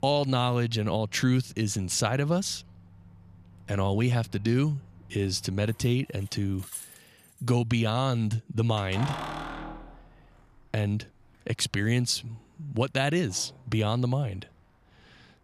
all knowledge and all truth is inside of us. And all we have to do is to meditate and to go beyond the mind and experience what that is beyond the mind.